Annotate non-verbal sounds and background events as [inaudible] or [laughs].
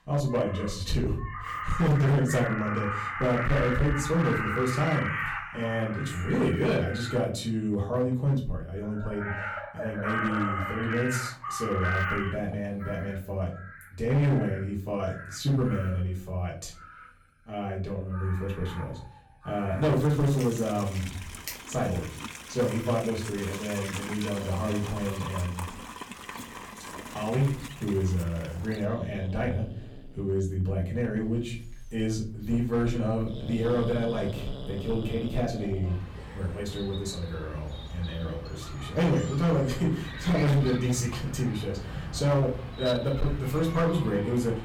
I also bought Injustice 2. [laughs] during Cyber Monday, but I play, I played the story mode for the first time, and it's really good. I just got to Harley Quinn's part. I only played, I think maybe thirty minutes. So I played Batman. Batman fought Damian Wayne. He fought Superman, and he fought. Uh, I don't remember who the first person was. Uh, no, the first person was um, Cyborg. So he fought those three, and then it moved on to Harley Quinn and Ollie, who is uh, Green Arrow and Dinah. Who is the Black Canary? Which is the version of the Arrow that I like? They killed Katie Cassidy and replaced her with this other girl in the Arrowverse TV show. Anyway, we're talking about the, talking about the DC TV shows. So uh, the the first part was great. It was a